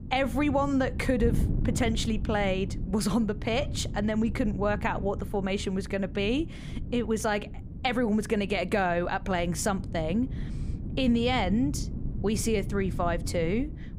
everyone that could have potentially played was on the pitch and then we couldn't work out what the formation was going to be it was like everyone was going to get a go at playing something in the end we see a 3 5 2